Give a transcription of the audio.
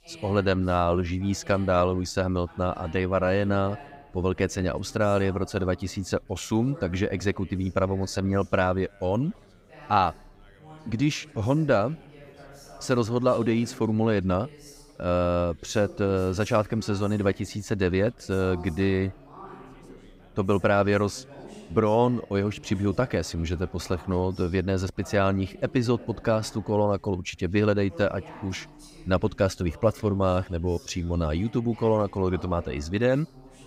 s ohledem na lživý skandál Luisa Hamiltona a Davea Ryana po velké ceně Austrálie v roce 2008, takže exekutivní pravomoc se měl právě on. A když Honda se rozhodla odejít z Formule 1 eh, před eh, začátkem sezony 2009, eh, kdy to byl právě roz, Bron, o jehož příběhu také si můžete poslechnout v jedné ze speciálních epizod podcastu Kolo na kolo. Určitě vyhledejte, ať už na podcastových platformách nebo přímo na YouTube Kolo na kolo, kde to máte i s